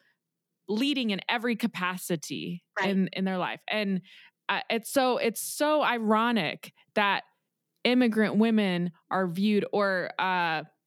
leading in every capacity right. in, in their life and uh, it's so it's so ironic that immigrant women are viewed or uh,